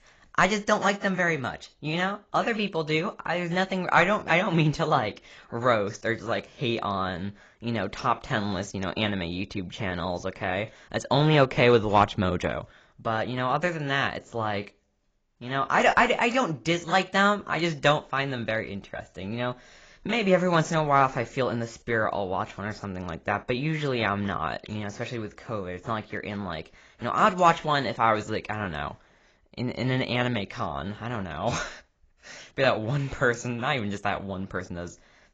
I just don't like them very much, you know. Other people do. I, there's nothing. I don't. I don't mean to like roast or just like hate on, you know, top ten list, you know, anime YouTube channels. Okay, that's only okay with Watch Mojo. But you know, other than that, it's like, you know, I I I don't dislike them. I just don't find them very interesting. You know, maybe every once in a while, if I feel in the spirit, I'll watch one or something like that. But usually, I'm not. You know, especially with COVID, it's not like you're in like. You know, I'd watch one if I was like, I don't know. In, in an anime con, I don't know. be that one person, not even just that one person, those,